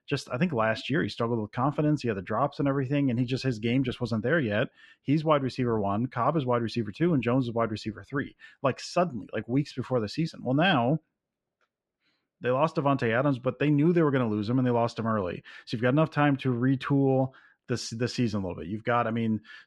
Just, I think last year he struggled with confidence. He had the drops and everything, and he just, his game just wasn't there yet. He's wide receiver one, Cobb is wide receiver two, and Jones is wide receiver three. Like, suddenly, like weeks before the season. Well, now they lost Devontae Adams, but they knew they were going to lose him and they lost him early. So you've got enough time to retool. This, this season, a little bit. You've got, I mean,